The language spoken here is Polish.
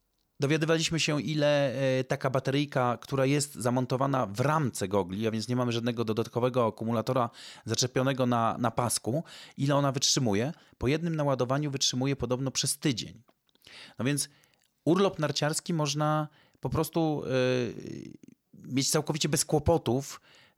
Dowiadywaliśmy się, ile taka bateryjka, która jest zamontowana w ramce gogli, a więc nie mamy żadnego dodatkowego akumulatora zaczepionego na, na pasku, ile ona wytrzymuje. Po jednym naładowaniu wytrzymuje podobno przez tydzień. No więc urlop narciarski można po prostu yy, mieć całkowicie bez kłopotów.